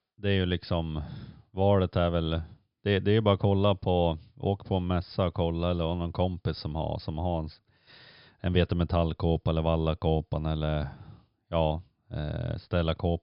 det är ju liksom valet är väl. Det, det är ju bara att kolla på. Åk på en mässa och kolla. Eller någon kompis som har en har en, en eller vallakåpan. Eller ja, eh,